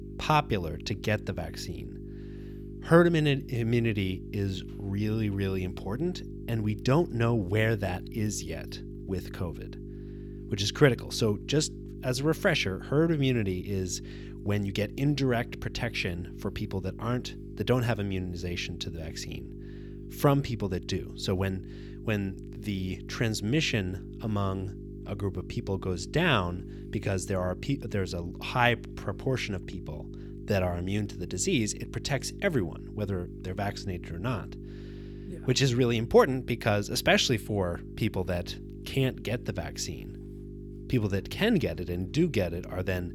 popular to get the vaccine, herd immunity is really, really important. And we don't know where that is yet with COVID, which is critical. So, just as a refresher, herd immunity is when you get indirect protection for people that aren't, that don't have immunization to the vaccine. From people that do so, when when the transmission among a group of people goes down because there are pe- there's a high proportion of people that are immune to the disease, it protects everyone, whether they're vaccinated or not, yeah. which is really important because especially for people that can't get the vaccine, people that can get it and do get it are then